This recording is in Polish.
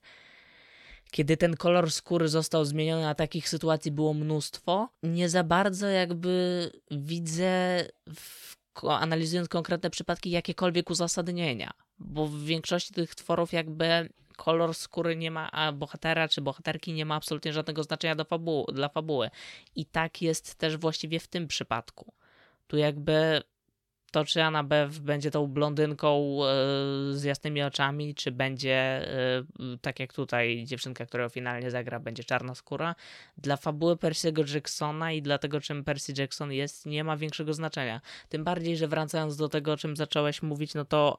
Kiedy ten kolor skóry został zmieniony, a takich sytuacji było mnóstwo, nie za bardzo jakby widzę, w, analizując konkretne przypadki, jakiekolwiek uzasadnienia. Bo w większości tych tworów, jakby kolor skóry nie ma, a bohatera czy bohaterki nie ma absolutnie żadnego znaczenia do fabuły, dla fabuły. I tak jest też właściwie w tym przypadku. Tu jakby to czy Anna Bev będzie tą blondynką yy, z jasnymi oczami, czy będzie, yy, tak jak tutaj dziewczynka, która finalnie zagra, będzie czarna skóra. Dla fabuły Percy'ego Jacksona i dla tego, czym Percy Jackson jest, nie ma większego znaczenia. Tym bardziej, że wracając do tego, o czym zacząłeś mówić, no to